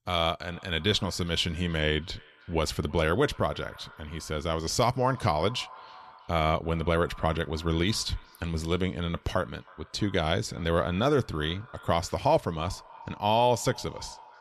an, an additional submission he made was for the Blair Witch Project, and he says I was a sophomore in college. Uh, when the blair witch project was released and was living in an apartment with two guys and there were another three across the hall from us and all six of us